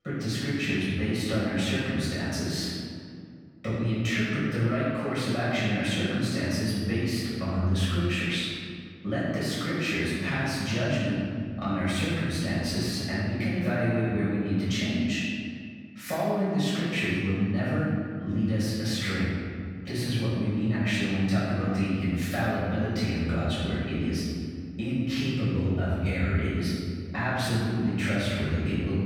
the scriptures based on our circumstances. But we interpret the right course of action in our circumstances based on the scriptures. Let the scriptures pass judgment on our circumstances and we can evaluate where we need to change. Following the scriptures will never lead us astray. This is what we mean actually when we talk about the infallibility of God's word it is incapable of error, it is absolutely trustworthy, it will